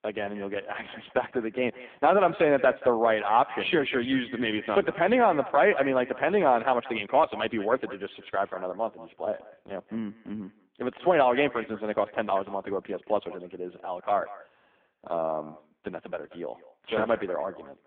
Again, and you'll get access back to the game. Now that I'm saying that, that's the right option. Sure, sure. Used, maybe it's not. But that. depending on the price, I mean, like depending on how much the game costs, it might be worth it to just subscribe for another month and just play it. You know, mm, mm-hmm. if it's a twenty dollars game, for instance, and it costs ten dollars a month to go to PS Plus, which I think it is a la carte, um, then that's a better deal. so sure. that might be their argument.